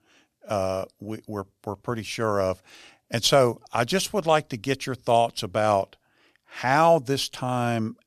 uh, we, we're, we're pretty sure of. And so I just would like to get your thoughts about how this time